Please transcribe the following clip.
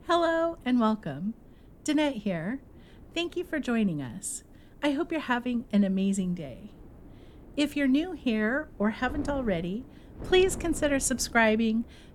hello and welcome danette here thank you for joining us i hope you're having an amazing day if you're new here or haven't already Please consider subscribing